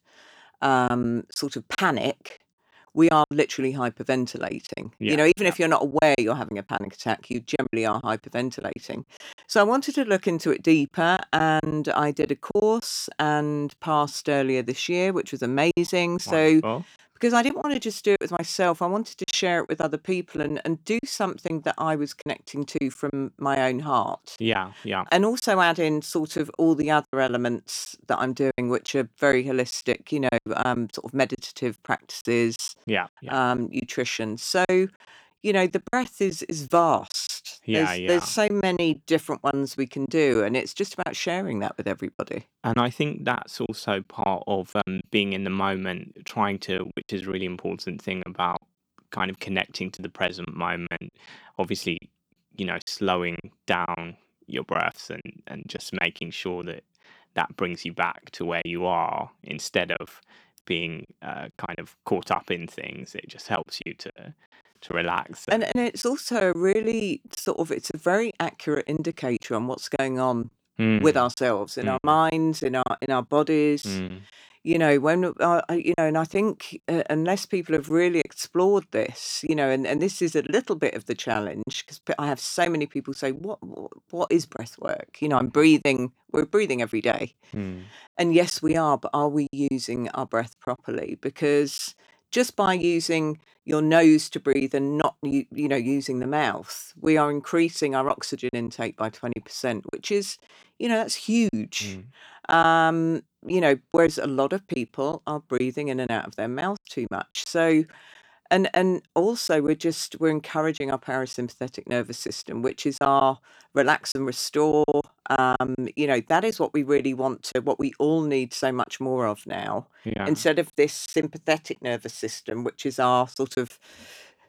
um, sort of panic, we are literally hyperventilating. Yeah, you know, even yeah. if you're not aware you're having a panic attack, you generally are hyperventilating. So I wanted to look into it deeper, and I did a course and passed earlier this year, which was amazing. Wonderful. So because i didn't want to just do it with myself i wanted to share it with other people and, and do something that i was connecting to from my own heart yeah yeah and also add in sort of all the other elements that i'm doing which are very holistic you know um sort of meditative practices yeah, yeah. um nutrition so you know the breath is is vast yeah, there's, yeah. there's so many different ones we can do and it's just about sharing that with everybody and i think that's also part of um being in the moment trying to which is a really important thing about kind of connecting to the present moment obviously you know slowing down your breaths and and just making sure that that brings you back to where you are instead of being uh, kind of caught up in things it just helps you to to relax, and and it's also a really sort of it's a very accurate indicator on what's going on mm. with ourselves in mm. our minds, in our in our bodies. Mm. You know when uh, you know, and I think uh, unless people have really explored this, you know, and and this is a little bit of the challenge because I have so many people say, what, "What what is breath work?" You know, I'm breathing. We're breathing every day, mm. and yes, we are. But are we using our breath properly? Because just by using your nose to breathe and not, you know, using the mouth, we are increasing our oxygen intake by twenty percent, which is, you know, that's huge. Mm. Um, you know, whereas a lot of people are breathing in and out of their mouth too much, so. And and also we're just we're encouraging our parasympathetic nervous system, which is our relax and restore. Um, you know that is what we really want to. What we all need so much more of now, yeah. instead of this sympathetic nervous system, which is our sort of